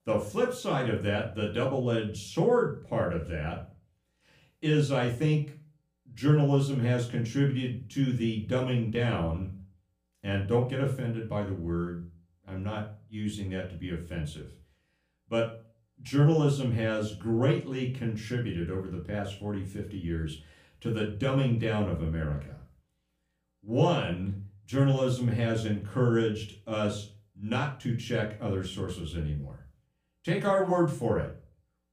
The flip side of that, the double edged sword part of that, is I think journalism has contributed to the dumbing down. And don't get offended by the word. I'm not using that to be offensive. But journalism has greatly contributed over the past 40, 50 years to the dumbing down of America. One, journalism has encouraged us not to check other sources anymore. Take our word for it.